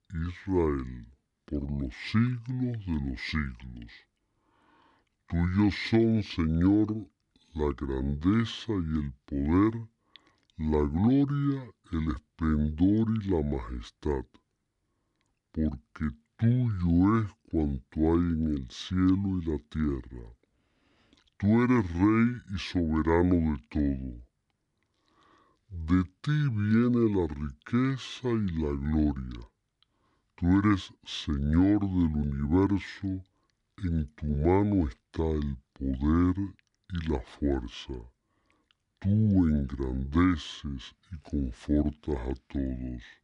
Israel, por los siglos de los siglos. Tuyo son, Señor, la grandeza y el poder, la gloria, el esplendor y la majestad, porque tuyo es cuanto hay en el cielo y la tierra. Tú eres rey y soberano de todo. De ti viene la riqueza y la gloria. Tú eres Señor del universo. En tu mano está el poder y la fuerza. Tú engrandeces y confortas a todos.